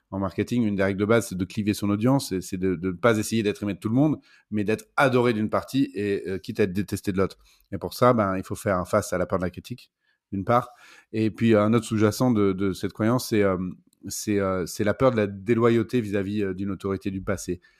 En marketing, une des règles de base, c'est de cliver son audience, et c'est de ne pas essayer d'être aimé de tout le monde, mais d'être adoré d'une partie et euh, quitte à être détesté de l'autre. Et pour ça, ben, il faut faire face à la peur de la critique, d'une part. Et puis un autre sous-jacent de, de cette croyance, c'est euh, c'est, euh, c'est la peur de la déloyauté vis-à-vis d'une autorité du passé.